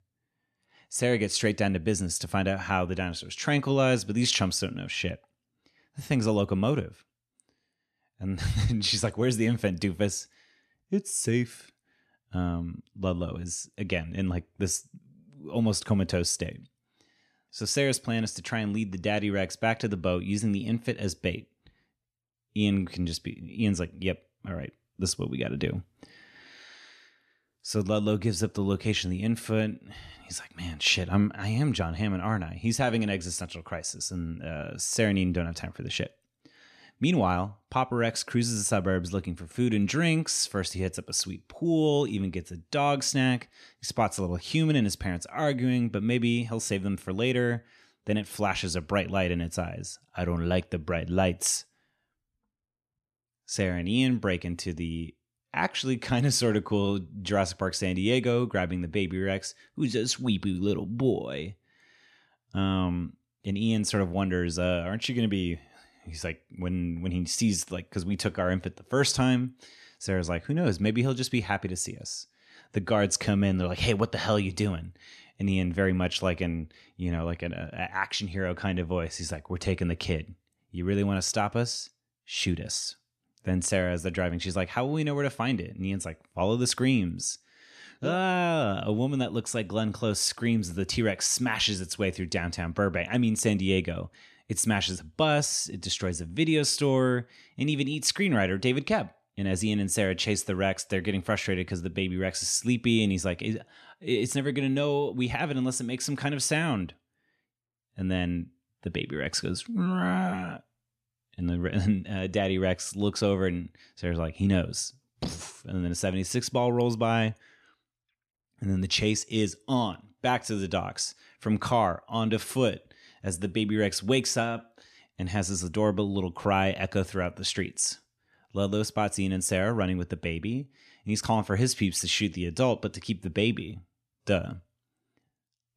Sarah gets straight down to business to find out how the dinosaurs tranquilize, but these chumps don't know shit. The thing's a locomotive. And she's like, Where's the infant, Doofus? It's safe. Um, Ludlow is again in like this almost comatose state. So Sarah's plan is to try and lead the daddy rex back to the boat using the infant as bait. Ian can just be. Ian's like, "Yep, all right, this is what we got to do." So Ludlow gives up the location of the infant. He's like, "Man, shit, I'm I am John Hammond, aren't I?" He's having an existential crisis, and uh, Sarah and Ian don't have time for the shit. Meanwhile, Papa Rex cruises the suburbs looking for food and drinks. First, he hits up a sweet pool, even gets a dog snack. He spots a little human and his parents arguing, but maybe he'll save them for later. Then it flashes a bright light in its eyes. I don't like the bright lights. Sarah and Ian break into the actually kind of sort of cool Jurassic Park San Diego, grabbing the baby Rex, who's a sweepy little boy. Um, and Ian sort of wonders, uh, aren't you going to be. He's like when when he sees like because we took our infant the first time. Sarah's like, who knows? Maybe he'll just be happy to see us. The guards come in. They're like, hey, what the hell are you doing? And Ian, very much like in you know like an uh, action hero kind of voice, he's like, we're taking the kid. You really want to stop us? Shoot us. Then Sarah, as they're driving, she's like, how will we know where to find it? And Ian's like, follow the screams. Oh. Ah, a woman that looks like Glenn Close screams as the T Rex smashes its way through downtown Burbank. I mean, San Diego. It smashes a bus, it destroys a video store, and even eats screenwriter David Kebb. And as Ian and Sarah chase the Rex, they're getting frustrated because the baby Rex is sleepy and he's like, it's never gonna know we have it unless it makes some kind of sound. And then the baby Rex goes, and the and, uh, daddy Rex looks over and Sarah's like, he knows. Poof. And then a 76 ball rolls by. And then the chase is on, back to the docks, from car on to foot. As the baby Rex wakes up and has his adorable little cry echo throughout the streets, Ludlow spots Ian and Sarah running with the baby, and he's calling for his peeps to shoot the adult, but to keep the baby. Duh.